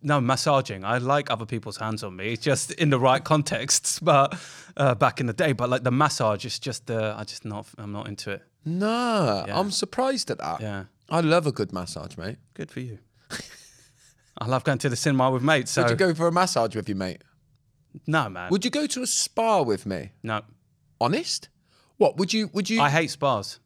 no massaging. I like other people's hands on me. It's Just in the right contexts. But uh, back in the day, but like the massage is just. Uh, I just not. I'm not into it. No, yeah. I'm surprised at that. Yeah, I love a good massage, mate. Good for you. I love going to the cinema with mates. So. Would you go for a massage with you, mate? No, man. Would you go to a spa with me? No. Honest? What would you? Would you? I hate spas.